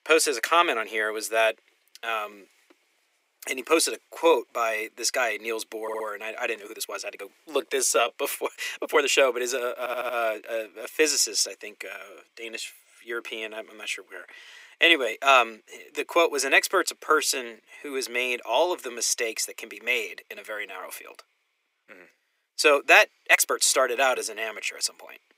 posted as a comment on here was that. Um, and he posted a quote by this guy niels bohr and I, I didn't know who this was i had to go look this up before before the show but he's a, a, a physicist i think uh, danish european i'm not sure where anyway um, the quote was an expert's a person who has made all of the mistakes that can be made in a very narrow field mm-hmm. so that expert started out as an amateur at some point